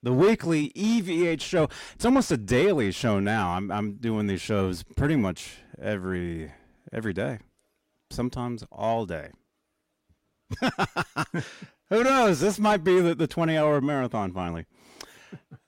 the weekly evh show it's almost a daily show now i'm, I'm doing these shows pretty much every every day sometimes all day who knows this might be the 20 hour marathon finally